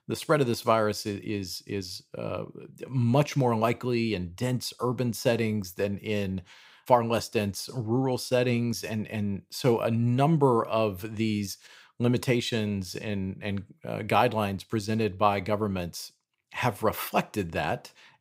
The spread of this virus is, is, is uh, much more likely in dense urban settings than in far less dense rural settings. And, and so, a number of these limitations and, and uh, guidelines presented by governments have reflected that.